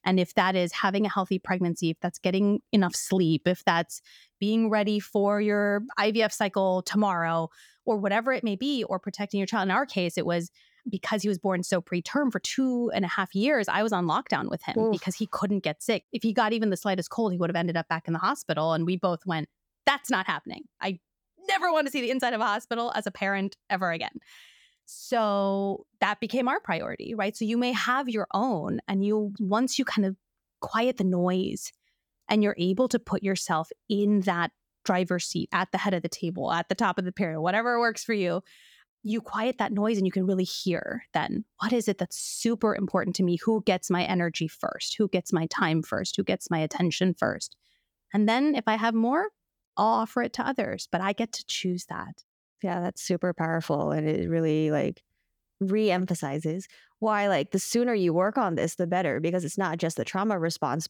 And if that is having a healthy pregnancy, if that's getting enough sleep, if that's being ready for your IVF cycle tomorrow or whatever it may be, or protecting your child. In our case, it was because he was born so preterm for two and a half years, I was on lockdown with him Oof. because he couldn't get sick. If he got even the slightest cold, he would have ended up back in the hospital. And we both went, that's not happening. I, Never want to see the inside of a hospital as a parent ever again. So that became our priority, right? So you may have your own, and you, once you kind of quiet the noise and you're able to put yourself in that driver's seat at the head of the table, at the top of the period, whatever works for you, you quiet that noise and you can really hear then what is it that's super important to me? Who gets my energy first? Who gets my time first? Who gets my attention first? And then if I have more, I'll offer it to others but I get to choose that yeah that's super powerful and it really like re-emphasizes why like the sooner you work on this the better because it's not just the trauma response